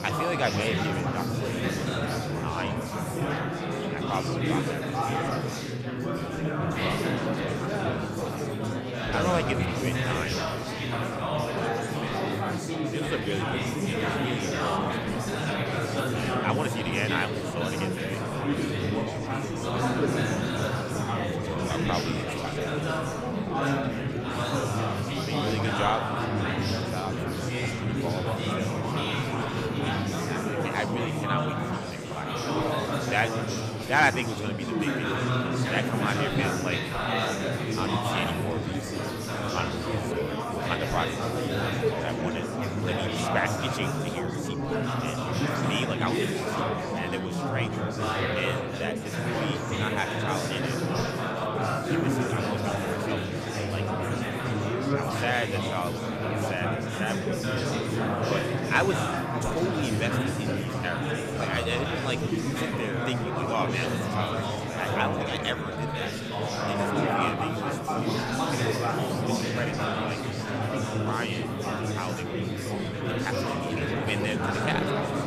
i feel like i may have given doctor strange like a 9 i probably would drop that to like 8.5 as well uh, or somewhere around there i don't know if i can give this movie a 9 because of some of the issues i pointed out but this was a really good movie it was a really enjoyable experience in the theater and i want to see it again i almost saw it again today but i was exhausted from work so i didn't go so i'll probably swatch it maybe tomorrow or sometime later in the week but i think really good job um, shout out to everyone involved in the film, shout out to Marvel. And I really can't I really cannot wait to see the next Black Panther movie. But that was that I think was gonna be the big thing for me. Was did I come out here feeling like I don't need to see any more of these Wakanda of movies or Wakanda of projects moving forward or would I wanna would I be scratch itching to hear see more? And for me, like I was itching to see more. And there was strength in that this movie did not have the child in it. And this is I'm only speaking for myself here, but like I was sad that Charlie wasn't in. It. I was sad that Chadwick wasn't in it, but I was totally invested in these characters. Like I, I didn't like sit there thinking like, "Oh man, I wish the child was here." Like I, I don't think I ever did that in this movie. I think it was too. It's a credit to like Ryan and just how they were able to encapsulate me in this movie and to the cast. I was